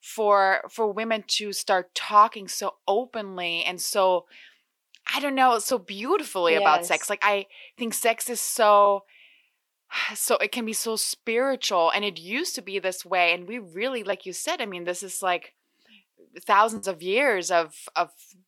for for women to start talking so openly and so i don't know so beautifully about yes. sex like i think sex is so so it can be so spiritual and it used to be this way and we really like you said i mean this is like thousands of years of of